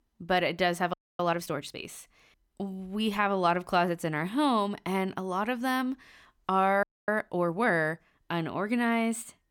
but it does have a lot of storage space we have a lot of closets in our home and a lot of them are or were unorganized